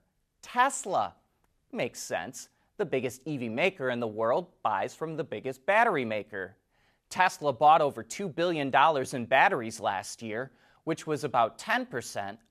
Tesla. Makes sense. The biggest EV maker in the world buys from the biggest battery maker. Tesla bought over $2 billion in batteries last year, which was about